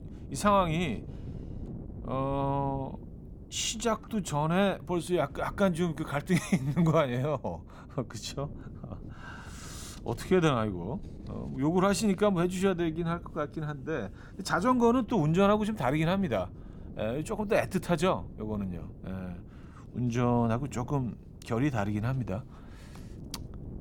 이 상황이, 어, 시작도 전에 벌써 약간, 약간 좀그 갈등이 있는 거 아니에요? 그렇죠 <그쵸? 웃음> 어떻게 해야 되나, 이거? 어, 욕을 하시니까 뭐 해주셔야 되긴 할것 같긴 한데, 자전거는 또 운전하고 좀 다르긴 합니다. 에, 조금 더 애틋하죠? 요거는요. 에, 운전하고 조금 결이 다르긴 합니다.